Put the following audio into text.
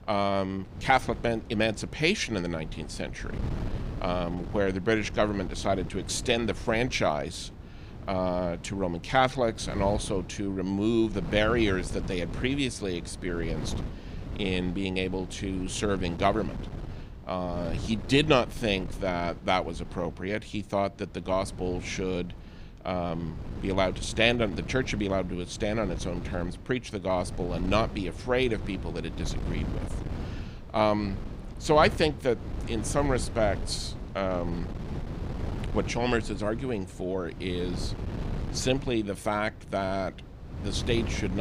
Um, Catholic emancipation in the 19th century, um, where the British government decided to extend the franchise uh, to Roman Catholics and also to remove the barriers that they had previously experienced in being able to serve in government. Uh, he did not think that that was appropriate. He thought that the gospel should. Um, Allowed to stand on the church should be allowed to stand on its own terms, preach the gospel, and not be afraid of people that it disagreed with. Um, So, I think that in some respects, um, what Chalmers is arguing for is simply the fact that the state should